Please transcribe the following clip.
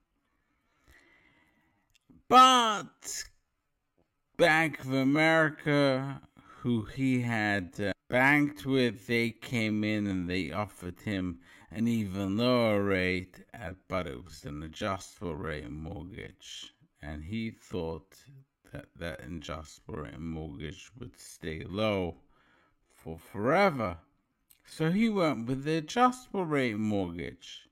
But Bank of America, who he had banked with, they came in and they offered him an even lower rate. But it was an adjustable rate mortgage, and he thought that that adjustable rate mortgage would stay low for forever. So he went with the adjustable rate mortgage.